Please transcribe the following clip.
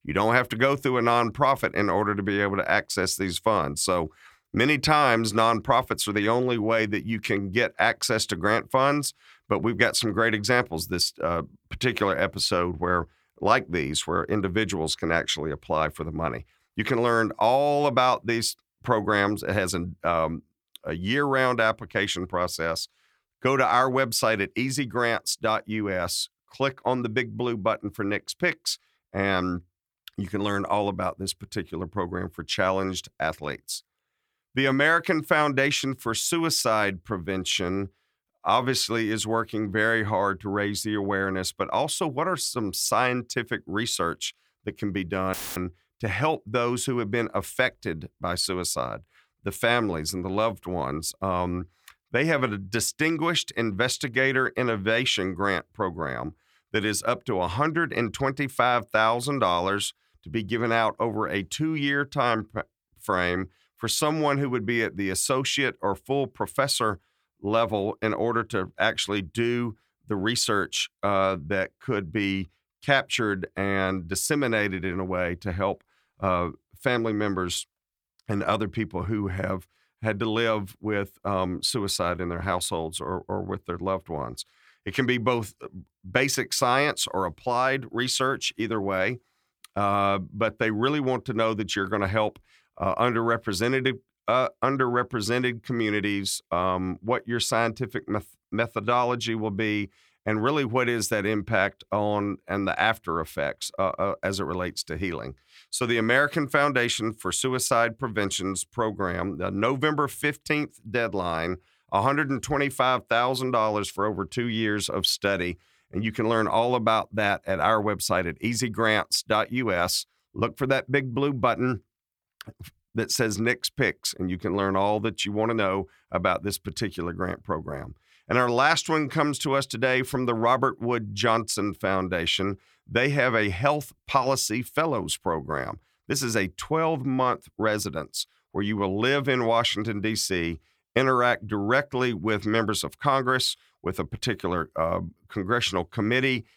you don't have to go through a nonprofit in order to be able to access these funds. So many times, nonprofits are the only way that you can get access to grant funds. But we've got some great examples this uh, particular episode where, like these, where individuals can actually apply for the money. You can learn all about these programs. It has an, um, a year-round application process. Go to our website at easygrants.us. Click on the big blue button for next picks and. You can learn all about this particular program for challenged athletes. The American Foundation for Suicide Prevention obviously is working very hard to raise the awareness, but also, what are some scientific research that can be done to help those who have been affected by suicide, the families and the loved ones? Um, they have a Distinguished Investigator Innovation Grant program that is up to $125,000 to be given out over a two-year time p- frame for someone who would be at the associate or full professor level in order to actually do the research uh, that could be captured and disseminated in a way to help uh, family members and other people who have had to live with um, suicide in their households or, or with their loved ones it can be both basic science or applied research either way uh, but they really want to know that you're going to help uh, underrepresented uh, underrepresented communities. Um, what your scientific meth- methodology will be, and really, what is that impact on and the after effects uh, uh, as it relates to healing? So, the American Foundation for Suicide Prevention's program, the November fifteenth deadline, one hundred and twenty-five thousand dollars for over two years of study. And you can learn all about that at our website at easygrants.us. Look for that big blue button that says "Next Picks," and you can learn all that you want to know about this particular grant program. And our last one comes to us today from the Robert Wood Johnson Foundation. They have a Health Policy Fellows Program. This is a 12-month residence where you will live in Washington, D.C interact directly with members of congress with a particular uh, congressional committee